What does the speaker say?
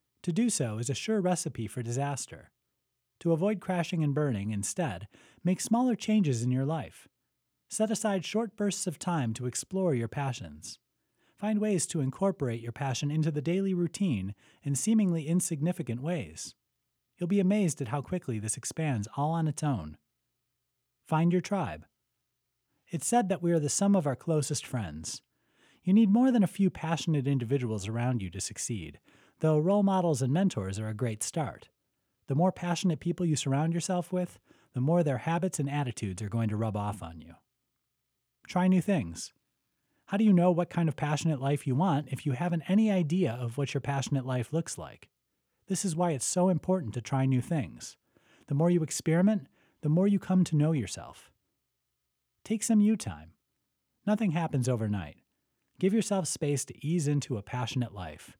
To do so is a sure recipe for disaster. To avoid crashing and burning, instead, make smaller changes in your life. Set aside short bursts of time to explore your passions. Find ways to incorporate your passion into the daily routine in seemingly insignificant ways. You'll be amazed at how quickly this expands all on its own. Find your tribe. It's said that we are the sum of our closest friends. You need more than a few passionate individuals around you to succeed, though role models and mentors are a great start. The more passionate people you surround yourself with, the more their habits and attitudes are going to rub off on you. Try new things. How do you know what kind of passionate life you want if you haven't any idea of what your passionate life looks like? This is why it's so important to try new things. The more you experiment, the more you come to know yourself. Take some you time. Nothing happens overnight. Give yourself space to ease into a passionate life,